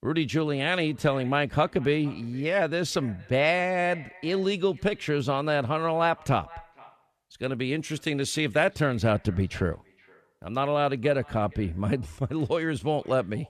Rudy Giuliani telling Mike Huckabee, yeah, there's some bad illegal pictures on that Hunter laptop. It's gonna be interesting to see if that turns out to be true. I'm not allowed to get a copy. My my lawyers won't let me.